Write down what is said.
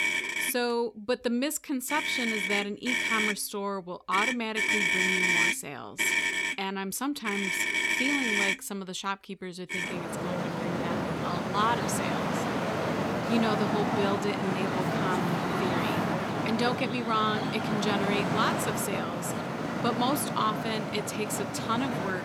So, but the misconception is that an e commerce store will automatically bring you more sales. And I'm sometimes feeling like some of the shopkeepers are thinking it's going to bring them a lot of sales. You know, the whole build it and they will come theory. And don't get me wrong, it can generate lots of sales, but most often it takes a ton of